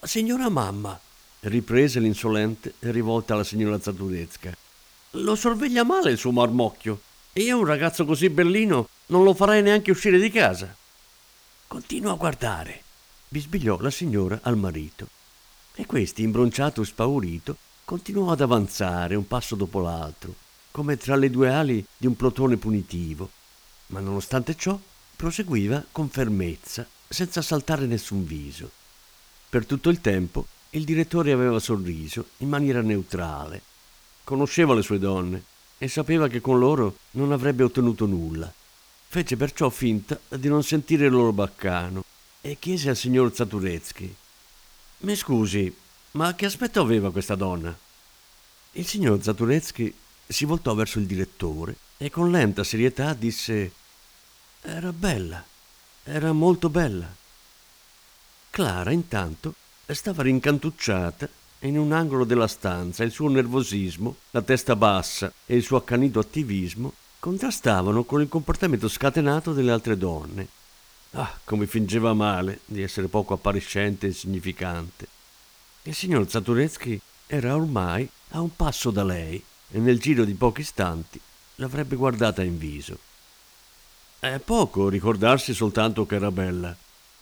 Signora mamma, riprese l'insolente rivolta alla signora Zattoresca: Lo sorveglia male il suo marmocchio? E io un ragazzo così bellino non lo farai neanche uscire di casa. Continua a guardare. Bisbigliò la signora al marito. E questi, imbronciato e spaurito, continuò ad avanzare un passo dopo l'altro, come tra le due ali di un plotone punitivo. Ma nonostante ciò, proseguiva con fermezza, senza saltare nessun viso. Per tutto il tempo, il direttore aveva sorriso in maniera neutrale. Conosceva le sue donne e sapeva che con loro non avrebbe ottenuto nulla. Fece perciò finta di non sentire il loro baccano e chiese al signor Zaturetsky, mi scusi, ma che aspetto aveva questa donna? Il signor Zaturetsky si voltò verso il direttore e con lenta serietà disse, era bella, era molto bella. Clara, intanto, stava rincantucciata e in un angolo della stanza il suo nervosismo, la testa bassa e il suo accanito attivismo contrastavano con il comportamento scatenato delle altre donne. Ah, come fingeva male di essere poco appariscente e insignificante. Il signor Zaturetsky era ormai a un passo da lei e nel giro di pochi istanti l'avrebbe guardata in viso. È poco ricordarsi soltanto che era bella,